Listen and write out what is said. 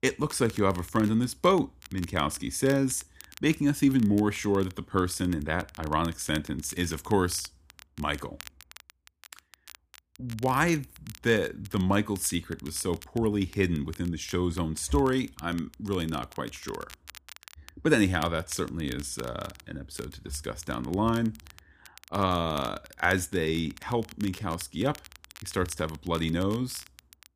It looks like you have a friend on this boat, Minkowski says, making us even more sure that the person in that ironic sentence is, of course, Michael. Why the the Michael secret was so poorly hidden within the show's own story? I'm really not quite sure, but anyhow, that certainly is uh, an episode to discuss down the line. Uh, as they help Minkowski up, he starts to have a bloody nose.